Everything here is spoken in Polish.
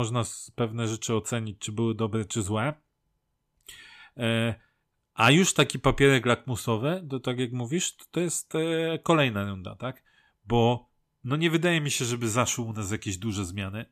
z, pewne rzeczy ocenić, czy były dobre, czy złe. E, a już taki papierek lakmusowy, to tak jak mówisz, to jest e, kolejna runda, tak? Bo no nie wydaje mi się, żeby zaszły u nas jakieś duże zmiany.